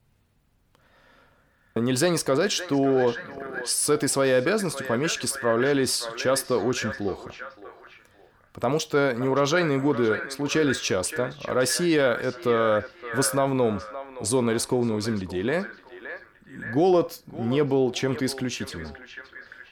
Нельзя не сказать, что с этой своей обязанностью помещики справлялись часто очень плохо. Потому что неурожайные годы случались часто. Россия – это в основном зона рискованного земледелия, голод не был чем-то исключительным.